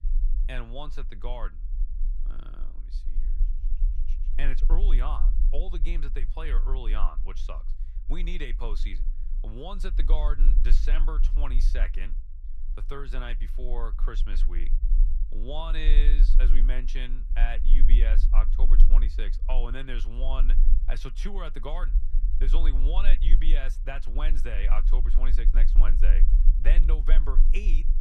and once at the Garden. Uh, let me see here. And it's early on. All the games that they play are early on, which sucks. We need a postseason. Once at the Garden, December twenty second, the Thursday night before Christmas week. One is, as we mentioned, at UBS, October 26th. Oh, and then there's one. So two are at the Garden. There's only one at UBS. That's Wednesday, October 26th, next Wednesday. Then November 8th.